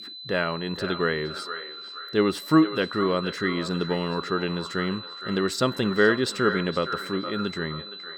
down into the graves. There was fruit that grew on the trees in the bone orchard in his dream, and there was something very disturbing about the fruit in the dream.